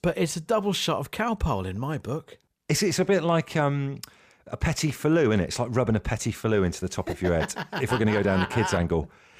but it's a double shot of cowpole in my book. It's, it's a bit like um, a petty feu, is it? It's like rubbing a petty feu into the top of your head if we're going to go down the kids' angle.